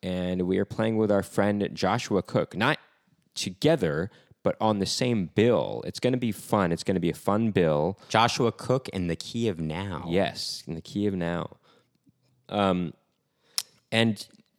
and we are playing with our friend Joshua Cook, not together. But on the same bill, it's gonna be fun. It's gonna be a fun bill. Joshua Cook and the Key of Now. Yes, in the Key of Now. Um, and,